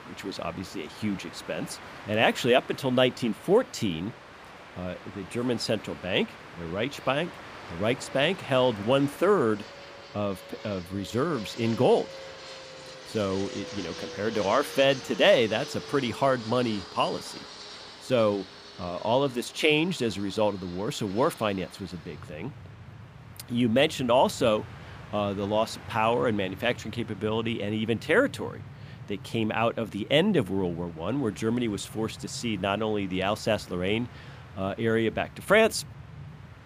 which was obviously a huge expense. And actually, up until 1914, uh, the German central bank, the Reichsbank, the Reichsbank held one third of, of reserves in gold. So, it, you know, compared to our Fed today, that's a pretty hard money policy. So, uh, all of this changed as a result of the war. So, war finance was a big thing. You mentioned also uh, the loss of power and manufacturing capability and even territory that came out of the end of World War I, where Germany was forced to cede not only the Alsace Lorraine uh, area back to France,